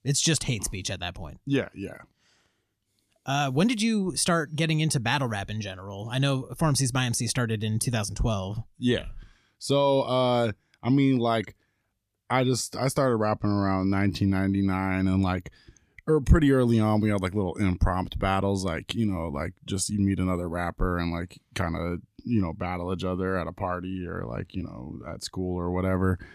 It's just hate speech at that point. Yeah. Yeah. Uh, when did you start getting into battle rap in general? I know pharmacy's by MC started in 2012. Yeah. So, uh, I mean, like, I just I started rapping around 1999 and like or pretty early on we had like little impromptu battles like you know like just you meet another rapper and like kind of you know battle each other at a party or like you know at school or whatever